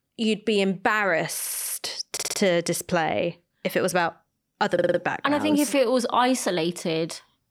you'd be embarrassed to display if it was about other backgrounds and i think if it was isolated